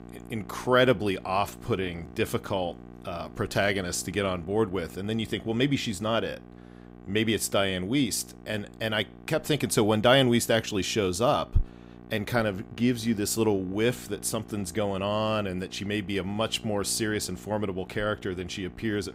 incredibly off-putting, difficult uh, protagonist to get on board with. And then you think, well, maybe she's not it. Maybe it's Diane Weist. And and I kept thinking. So when Diane Weist actually shows up and kind of gives you this little whiff that something's going on and that she may be a much more serious and formidable character than she appears